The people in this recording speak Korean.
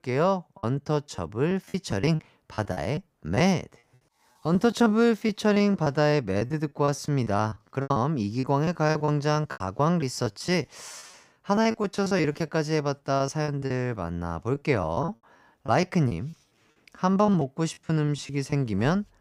언터처블 피처링 바다의 매드. 언터처블 피처링 바다의 매드 듣고 왔습니다. 그럼 이기광의 가요광장 가광 리서치 하나에 꽂혀서 이렇게까지 해봤다 사연들 만나볼게요. 라이크님, 한번 먹고 싶은 음식이 생기면